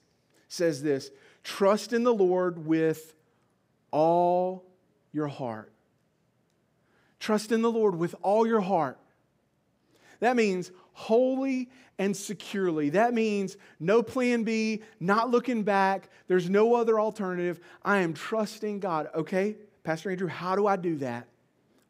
says this: trust in the Lord with all your heart trust in the lord with all your heart that means wholly and securely that means no plan b not looking back there's no other alternative i am trusting god okay pastor andrew how do i do that